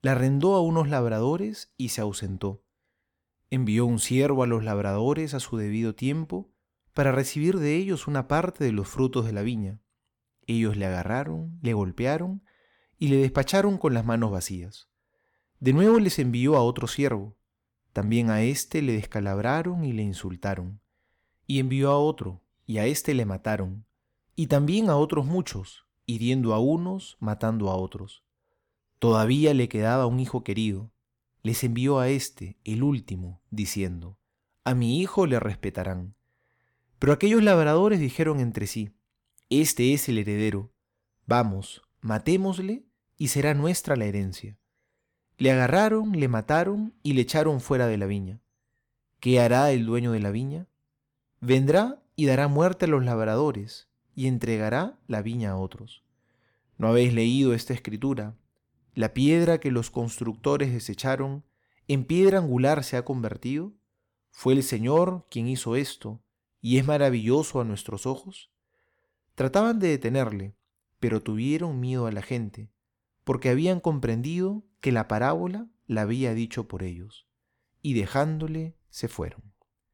la arrendó a unos labradores y se ausentó. Envió un siervo a los labradores a su debido tiempo para recibir de ellos una parte de los frutos de la viña. Ellos le agarraron, le golpearon y le despacharon con las manos vacías. De nuevo les envió a otro siervo, también a éste le descalabraron y le insultaron, y envió a otro y a éste le mataron, y también a otros muchos, hiriendo a unos, matando a otros. Todavía le quedaba un hijo querido, les envió a éste el último, diciendo, a mi hijo le respetarán. Pero aquellos labradores dijeron entre sí, este es el heredero, vamos, matémosle y será nuestra la herencia. Le agarraron, le mataron y le echaron fuera de la viña. ¿Qué hará el dueño de la viña? Vendrá y dará muerte a los labradores y entregará la viña a otros. ¿No habéis leído esta escritura? ¿La piedra que los constructores desecharon en piedra angular se ha convertido? ¿Fue el Señor quien hizo esto y es maravilloso a nuestros ojos? Trataban de detenerle, pero tuvieron miedo a la gente porque habían comprendido que la parábola la había dicho por ellos, y dejándole se fueron.